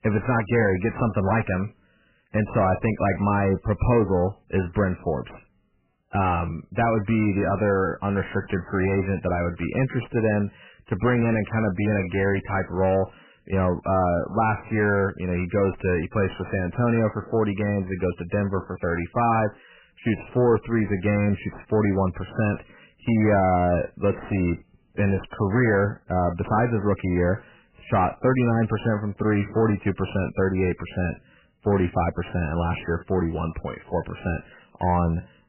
If it's not Gary, get something like him. And so I think like my proposal is Brent Forbes. Um that would be the other unrestricted free agent that I would be interested in to bring in and kind of be in a Gary type role you know uh, last year you know he goes to he plays for San Antonio for 40 games he goes to Denver for 35 shoots four threes a game shoots 41% he uh let's see in his career uh, besides his rookie year shot 39% from 3 42% 38% 45% and last year 41.4% on